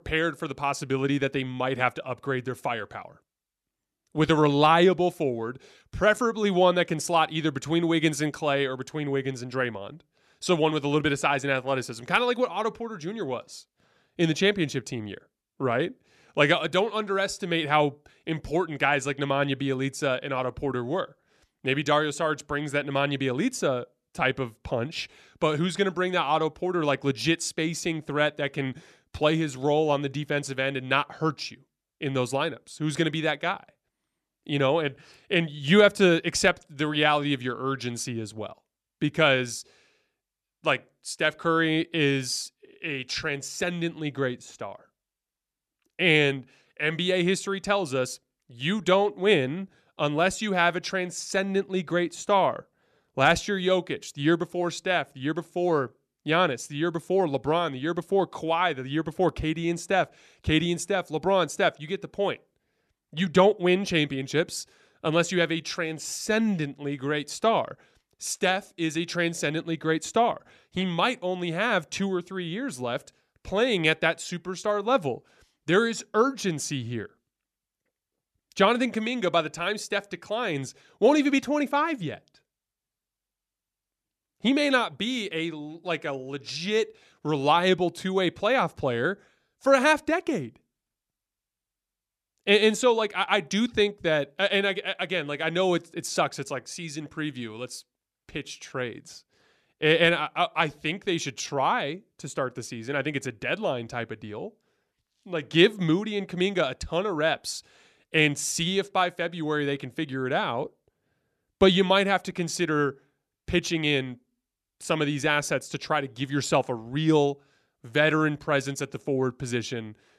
for the possibility that they might have to upgrade their firepower. With a reliable forward, preferably one that can slot either between Wiggins and Clay or between Wiggins and Draymond, so one with a little bit of size and athleticism, kind of like what Otto Porter Jr. was in the championship team year, right? Like I don't underestimate how important guys like Nemanja Bjelica and Otto Porter were. Maybe Dario Sarge brings that Nemanja Bjelica type of punch but who's going to bring that auto porter like legit spacing threat that can play his role on the defensive end and not hurt you in those lineups who's going to be that guy you know and and you have to accept the reality of your urgency as well because like Steph Curry is a transcendently great star and NBA history tells us you don't win unless you have a transcendently great star Last year, Jokic, the year before Steph, the year before Giannis, the year before LeBron, the year before Kawhi, the year before Katie and Steph, Katie and Steph, LeBron, Steph. You get the point. You don't win championships unless you have a transcendently great star. Steph is a transcendently great star. He might only have two or three years left playing at that superstar level. There is urgency here. Jonathan Kaminga, by the time Steph declines, won't even be 25 yet. He may not be a like a legit, reliable two-way playoff player for a half decade, and, and so like I, I do think that, and I, again, like I know it it sucks. It's like season preview. Let's pitch trades, and, and I I think they should try to start the season. I think it's a deadline type of deal. Like give Moody and Kaminga a ton of reps and see if by February they can figure it out. But you might have to consider pitching in. Some of these assets to try to give yourself a real veteran presence at the forward position